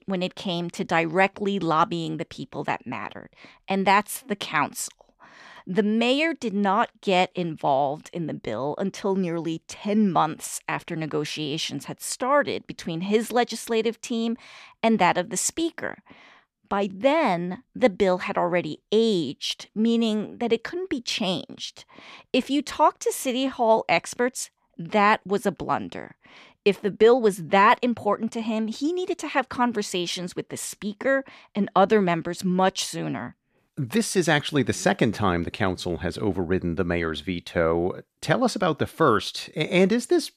when it came to directly lobbying the people that mattered, and that's the council. The mayor did not get involved in the bill until nearly 10 months after negotiations had started between his legislative team and that of the speaker. By then, the bill had already aged, meaning that it couldn't be changed. If you talk to city hall experts, that was a blunder. If the bill was that important to him, he needed to have conversations with the Speaker and other members much sooner. This is actually the second time the Council has overridden the Mayor's veto. Tell us about the first, and is this